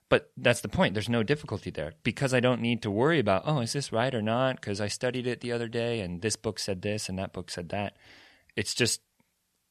but that's the point there's no difficulty there because I don't need to worry about, oh, is this right or not, because I studied it the other day, and this book said this, and that book said that it's just